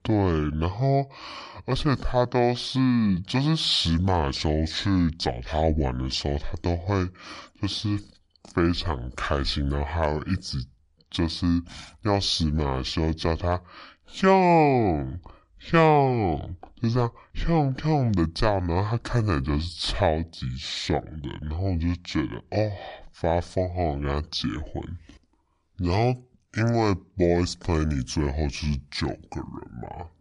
对，然后而且他都是，就是死马时候去找他玩的时候，他都会就是非常开心，然后还有一直就是要死马的时候叫他 young young，就这样 young young 的叫，然后他看起来就是超级爽的。然后我就觉得哦，发疯，好想跟他结婚。然后因为 boys play 你最后就是九个人嘛